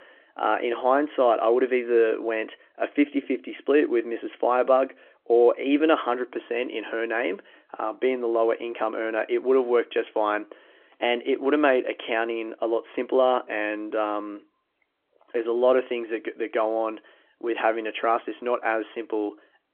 uh, in hindsight i would have either went a 50-50 split with mrs firebug or even 100% in her name uh, being the lower income earner it would have worked just fine and it would have made accounting a lot simpler and um, there's a lot of things that, that go on with having a trust it's not as simple